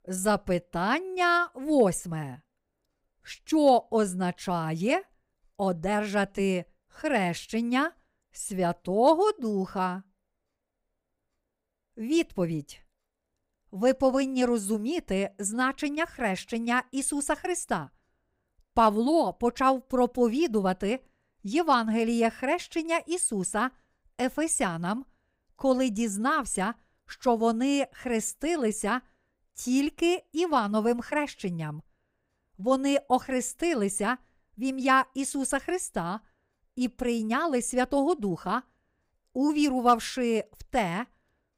Запитання восьме Що означає? Одержати хрещення Святого Духа? Відповідь. Ви повинні розуміти значення хрещення Ісуса Христа. Павло почав проповідувати Євангеліє хрещення Ісуса Ефесянам, коли дізнався, що вони хрестилися тільки Івановим хрещенням. Вони охрестилися. В ім'я Ісуса Христа і прийняли Святого Духа, увірувавши в те,